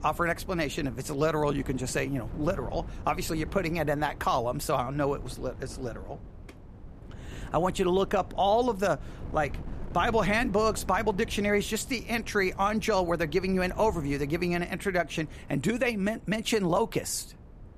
offer an explanation. If it's a literal, you can just say you know literal. Obviously, you're putting it in that column, so I will know it was li- it's literal. I want you to look up all of the like. Bible handbooks, Bible dictionaries, just the entry on Joel where they're giving you an overview. They're giving you an introduction. And do they mention locust?